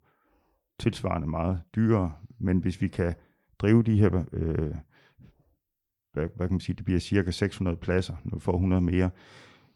tilsvarende meget dyrere. Men hvis vi kan drive de her øh, hvad, hvad kan man sige, det bliver cirka 600 pladser, når vi får 100 mere,